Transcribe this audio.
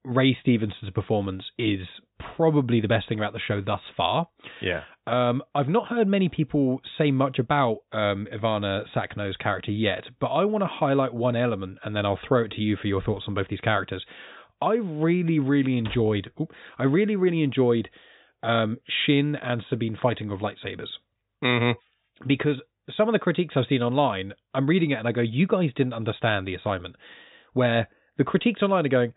ray stevenson's performance is probably the best thing about the show thus far yeah um, I've not heard many people say much about um, Ivana Sakno's character yet, but I want to highlight one element, and then I'll throw it to you for your thoughts on both these characters. I really, really enjoyed—I really, really enjoyed um, Shin and Sabine fighting with lightsabers. Mm-hmm. Because some of the critiques I've seen online, I'm reading it and I go, "You guys didn't understand the assignment." Where the critiques online are going,